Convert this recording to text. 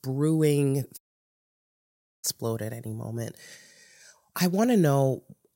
brewing explode at any moment. I wanna know